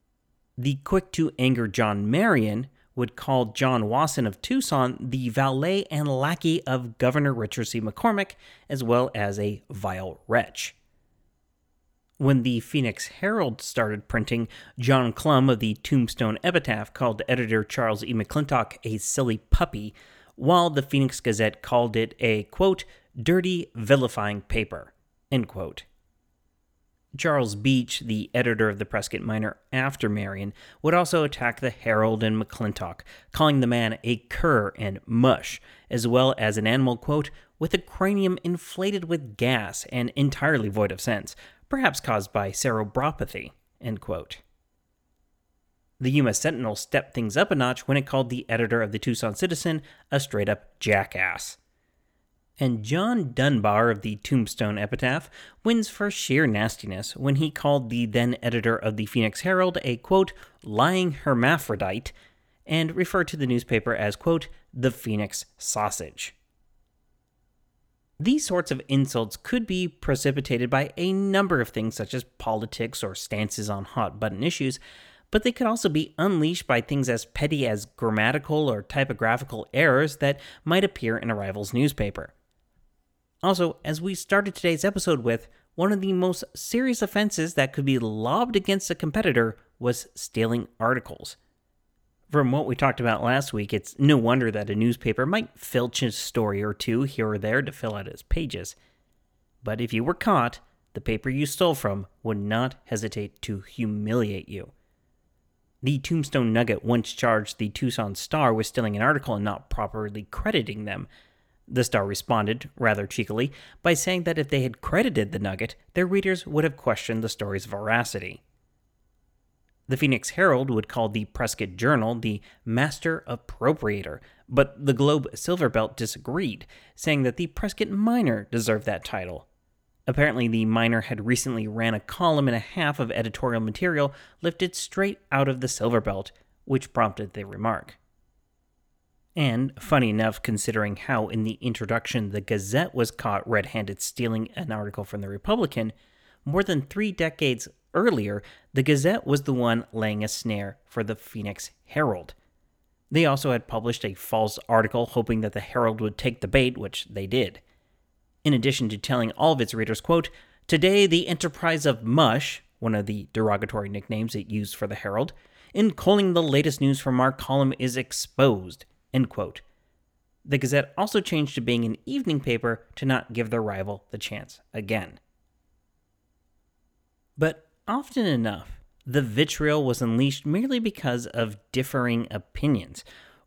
The quick to anger John Marion. Would call John Wasson of Tucson the valet and lackey of Governor Richard C. McCormick, as well as a vile wretch. When the Phoenix Herald started printing, John Clum of the Tombstone Epitaph called editor Charles E. McClintock a silly puppy, while the Phoenix Gazette called it a quote, dirty, vilifying paper, end quote. Charles Beach, the editor of the Prescott Minor after Marion, would also attack the Herald and McClintock, calling the man a cur and mush, as well as an animal, quote, with a cranium inflated with gas and entirely void of sense, perhaps caused by cerebropathy. End quote. The Yuma Sentinel stepped things up a notch when it called the editor of the Tucson Citizen a straight up jackass. And John Dunbar of the Tombstone Epitaph wins for sheer nastiness when he called the then editor of the Phoenix Herald a, quote, lying hermaphrodite, and referred to the newspaper as, quote, the Phoenix Sausage. These sorts of insults could be precipitated by a number of things, such as politics or stances on hot button issues, but they could also be unleashed by things as petty as grammatical or typographical errors that might appear in a rival's newspaper. Also, as we started today's episode with, one of the most serious offenses that could be lobbed against a competitor was stealing articles. From what we talked about last week, it's no wonder that a newspaper might filch a story or two here or there to fill out its pages. But if you were caught, the paper you stole from would not hesitate to humiliate you. The Tombstone Nugget once charged the Tucson Star with stealing an article and not properly crediting them. The star responded, rather cheekily, by saying that if they had credited the nugget, their readers would have questioned the story's veracity. The Phoenix Herald would call the Prescott Journal the Master Appropriator, but the Globe Silverbelt disagreed, saying that the Prescott Miner deserved that title. Apparently, the Miner had recently ran a column and a half of editorial material lifted straight out of the Silverbelt, which prompted the remark and funny enough considering how in the introduction the gazette was caught red handed stealing an article from the republican more than three decades earlier the gazette was the one laying a snare for the phoenix herald. they also had published a false article hoping that the herald would take the bait which they did in addition to telling all of its readers quote today the enterprise of mush one of the derogatory nicknames it used for the herald in calling the latest news from our column is exposed. End quote the gazette also changed to being an evening paper to not give their rival the chance again but often enough the vitriol was unleashed merely because of differing opinions